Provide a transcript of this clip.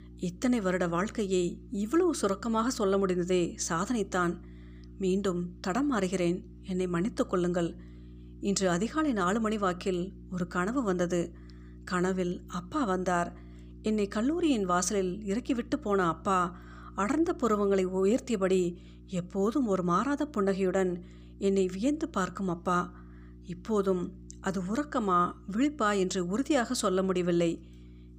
இத்தனை வருட வாழ்க்கையை இவ்வளவு சுரக்கமாக சொல்ல முடிந்ததே சாதனைத்தான் மீண்டும் தடம் மாறுகிறேன் என்னை மன்னித்துக் கொள்ளுங்கள் இன்று அதிகாலை நாலு மணி வாக்கில் ஒரு கனவு வந்தது கனவில் அப்பா வந்தார் என்னை கல்லூரியின் வாசலில் இறக்கிவிட்டு போன அப்பா அடர்ந்த புருவங்களை உயர்த்தியபடி எப்போதும் ஒரு மாறாத புன்னகையுடன் என்னை வியந்து பார்க்கும் அப்பா இப்போதும் அது உறக்கமா விழிப்பா என்று உறுதியாக சொல்ல முடியவில்லை